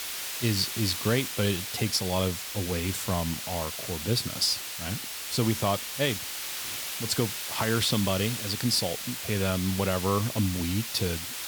is, is great but it takes a lot of away from our core business right so we thought hey let's go hire somebody as a consultant pay them whatever a week to